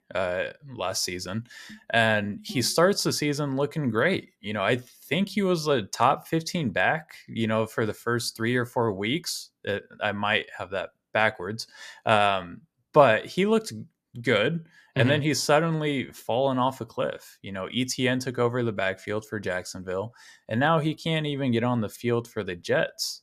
uh, last season, and he starts the season looking great. You know, I think he was a top fifteen back. You know, for the first three or four weeks, it, I might have that backwards, um, but he looked. Good. And mm-hmm. then he's suddenly fallen off a cliff. You know, ETN took over the backfield for Jacksonville. And now he can't even get on the field for the Jets.